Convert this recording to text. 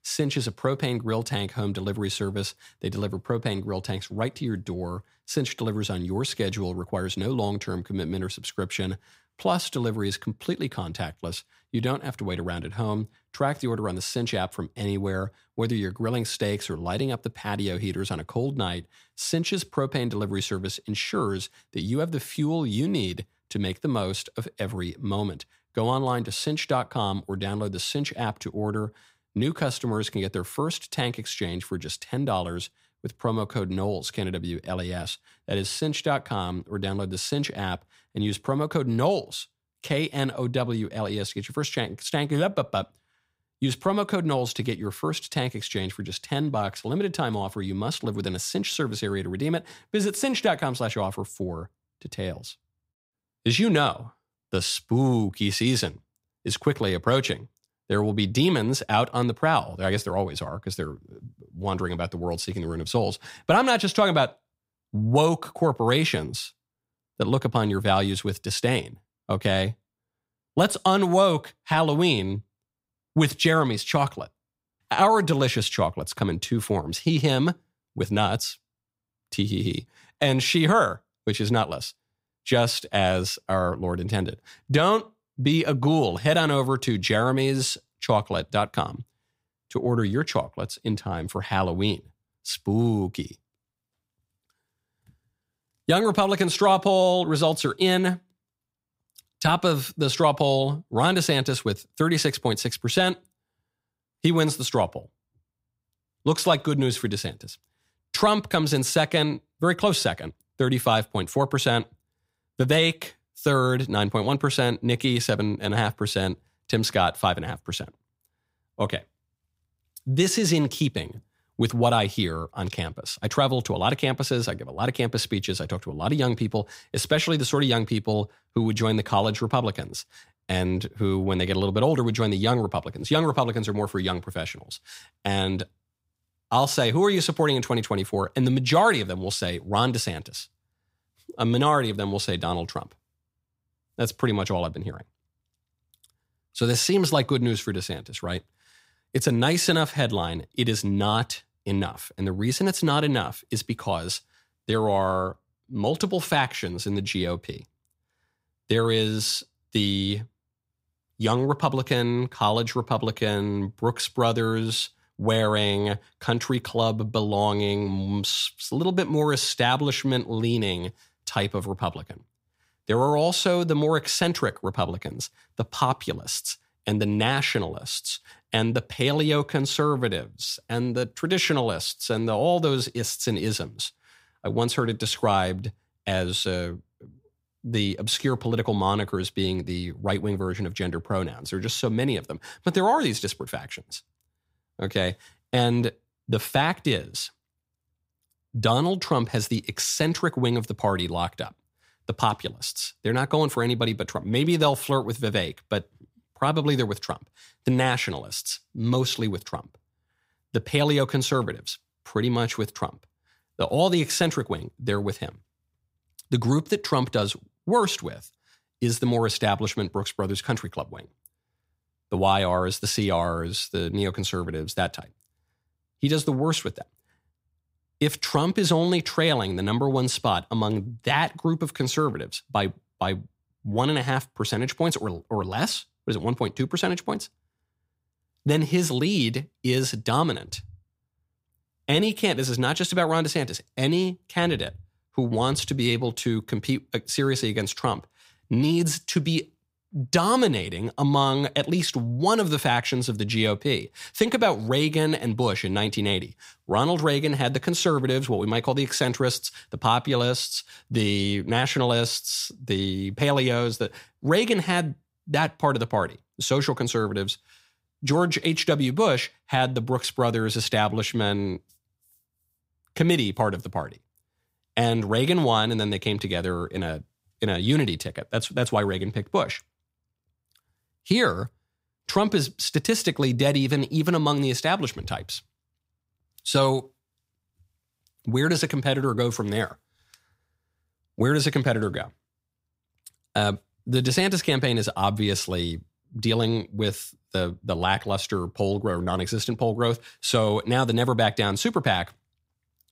Cinch is a propane grill tank home delivery service. They deliver propane grill tanks right to your door. Cinch delivers on your schedule, requires no long term commitment or subscription. Plus, delivery is completely contactless. You don't have to wait around at home. Track the order on the Cinch app from anywhere. Whether you're grilling steaks or lighting up the patio heaters on a cold night, Cinch's propane delivery service ensures that you have the fuel you need to make the most of every moment. Go online to cinch.com or download the Cinch app to order. New customers can get their first tank exchange for just $10. With promo code Knowles K N O W L E S, that is cinch.com or download the Cinch app and use promo code Knowles K N O W L E S to get your first tank. Use promo code Knowles to get your first tank exchange for just ten bucks. Limited time offer. You must live within a Cinch service area to redeem it. Visit cinch.com/slash offer for details. As you know, the spooky season is quickly approaching. There will be demons out on the prowl. I guess there always are because they're wandering about the world seeking the ruin of souls. But I'm not just talking about woke corporations that look upon your values with disdain, okay? Let's unwoke Halloween with Jeremy's chocolate. Our delicious chocolates come in two forms he, him, with nuts, tee hee hee, and she, her, which is nutless, just as our Lord intended. Don't be a ghoul. Head on over to Jeremy'sChocolate.com to order your chocolates in time for Halloween. Spooky. Young Republican straw poll. Results are in. Top of the straw poll, Ron DeSantis with 36.6%. He wins the straw poll. Looks like good news for DeSantis. Trump comes in second, very close second, 35.4%. The Vivek Third, 9.1%, Nikki, 7.5%, Tim Scott, 5.5%. Okay. This is in keeping with what I hear on campus. I travel to a lot of campuses. I give a lot of campus speeches. I talk to a lot of young people, especially the sort of young people who would join the college Republicans and who, when they get a little bit older, would join the young Republicans. Young Republicans are more for young professionals. And I'll say, Who are you supporting in 2024? And the majority of them will say Ron DeSantis. A minority of them will say Donald Trump. That's pretty much all I've been hearing. So, this seems like good news for DeSantis, right? It's a nice enough headline. It is not enough. And the reason it's not enough is because there are multiple factions in the GOP. There is the young Republican, college Republican, Brooks Brothers wearing, country club belonging, a little bit more establishment leaning type of Republican there are also the more eccentric republicans the populists and the nationalists and the paleo conservatives and the traditionalists and the, all those ists and isms i once heard it described as uh, the obscure political monikers being the right wing version of gender pronouns there're just so many of them but there are these disparate factions okay and the fact is donald trump has the eccentric wing of the party locked up the populists, they're not going for anybody but Trump. Maybe they'll flirt with Vivek, but probably they're with Trump. The nationalists, mostly with Trump. The paleoconservatives, pretty much with Trump. The, all the eccentric wing, they're with him. The group that Trump does worst with is the more establishment Brooks Brothers Country Club wing the YRs, the CRs, the neoconservatives, that type. He does the worst with them. If Trump is only trailing the number one spot among that group of conservatives by, by one and a half percentage points or, or less, what is it, 1.2 percentage points, then his lead is dominant. Any can, This is not just about Ron DeSantis. Any candidate who wants to be able to compete seriously against Trump needs to be. Dominating among at least one of the factions of the GOP. Think about Reagan and Bush in 1980. Ronald Reagan had the conservatives, what we might call the eccentrists, the populists, the nationalists, the paleos. The, Reagan had that part of the party, the social conservatives. George H.W. Bush had the Brooks Brothers establishment committee part of the party. And Reagan won, and then they came together in a, in a unity ticket. That's, that's why Reagan picked Bush. Here, Trump is statistically dead even, even among the establishment types. So, where does a competitor go from there? Where does a competitor go? Uh, the DeSantis campaign is obviously dealing with the the lackluster poll growth, non-existent poll growth. So now the Never Back Down Super PAC,